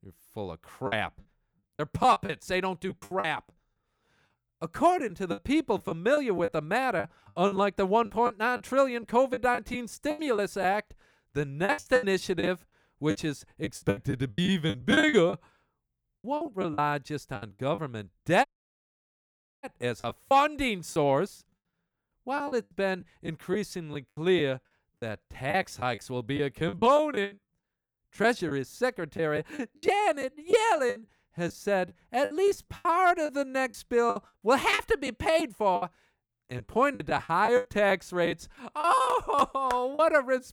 You're full of crap. They're puppets. They don't do crap. According to the people familiar with the matter, unlike the 1.9 trillion COVID-19 stimulus act, the next initiative, which is expected to be even bigger, won't rely just on government debt as a funding source. While it's been increasingly clear that tax hikes will be a component, Treasury Secretary Janet Yellen. Has said at least part of the next bill will have to be paid for and pointed to higher tax rates. Oh, what a